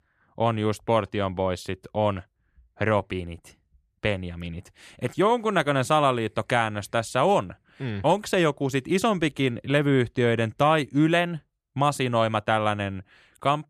on just Portion Boysit, on Robinit, Benjaminit, että jonkunnäköinen salaliittokäännös tässä on. Mm. Onko se joku sit isompikin levyyhtiöiden tai Ylen? masinoima tällainen